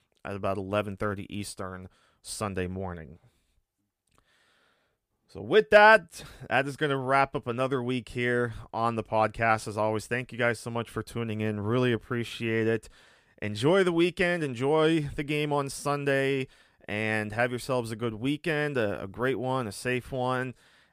at about 11:30 Eastern Sunday morning. So, with that, that's going to wrap up another week here on the podcast as always. Thank you guys so much for tuning in. Really appreciate it. Enjoy the weekend. Enjoy the game on Sunday and have yourselves a good weekend, a, a great one, a safe one.